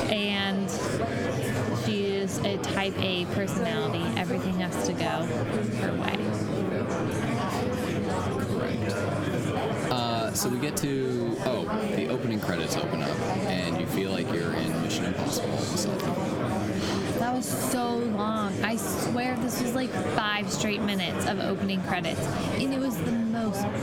And she is a type A personality. Everything has to go her way. Correct. Uh, so we get to, oh, the opening credits open up and you feel like you're in Mission Impossible all of a sudden. That was so long. I swear this was like five straight minutes of opening credits. And it was the most